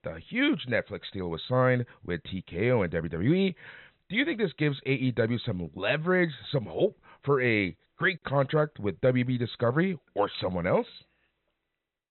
the huge Netflix deal was signed with TKO and WWE. Do you think this gives AEW some leverage, some hope? For a great contract with WB Discovery or someone else?